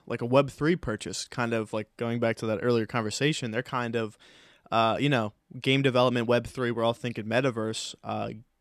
like a Web three purchase, kind of like going back to that earlier conversation. They're kind of uh, you know game development Web three. We're all thinking metaverse. Uh,